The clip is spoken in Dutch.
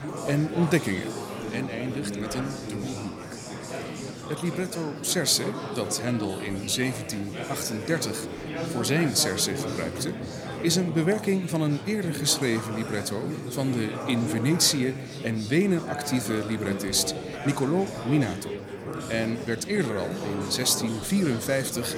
en ontdekkingen en eindigt met een dubbel huwelijk. Het libretto Cerse, dat Hendel in 1738 voor zijn Cerce gebruikte. Is een bewerking van een eerder geschreven libretto van de in Venetië en Wenen actieve librettist Niccolò Minato. En werd eerder al in 1654